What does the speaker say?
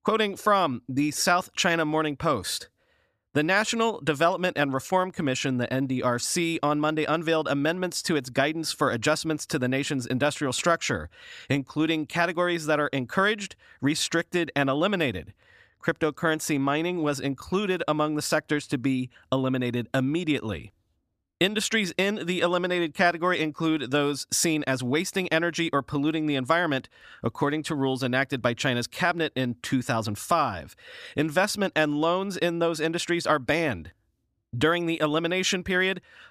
Quoting from the South China Morning Post, the National Development and Reform Commission, the NDRC, on Monday unveiled amendments to its guidance for adjustments to the nation's industrial structure, including categories that are encouraged, restricted, and eliminated. Cryptocurrency mining was included among the sectors to be eliminated immediately. Industries in the eliminated category include those seen as wasting energy or polluting the environment, according to rules enacted by China's cabinet in 2005. Investment and loans in those industries are banned. During the elimination period,